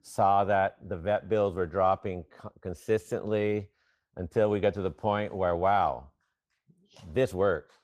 saw that the vet bills were dropping co- consistently until we got to the point where, wow, this works.